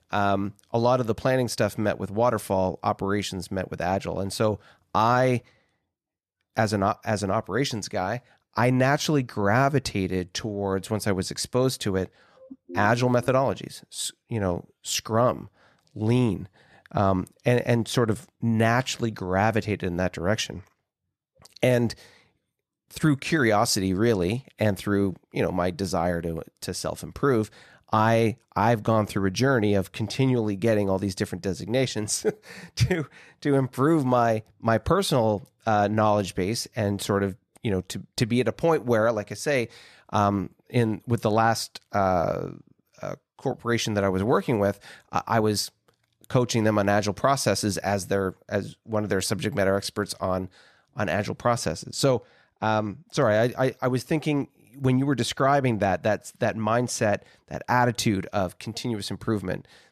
a lot of the planning stuff met with waterfall operations met with agile, and so I. As an as an operations guy, I naturally gravitated towards once I was exposed to it, agile methodologies, you know, Scrum, Lean, um, and and sort of naturally gravitated in that direction, and through curiosity, really, and through you know my desire to to self improve. I have gone through a journey of continually getting all these different designations to, to improve my my personal uh, knowledge base and sort of you know to, to be at a point where like I say um, in with the last uh, uh, corporation that I was working with uh, I was coaching them on agile processes as their as one of their subject matter experts on on agile processes so um, sorry I, I I was thinking. When you were describing that that's that mindset, that attitude of continuous improvement,